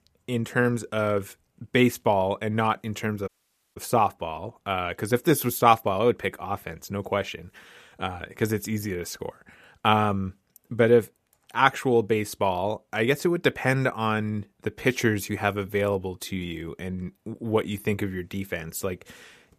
in terms of baseball and not in terms of softball, because uh, if this was softball, I would pick offense, no question, because uh, it's easy to score. Um, but if actual baseball i guess it would depend on the pitchers you have available to you and what you think of your defense like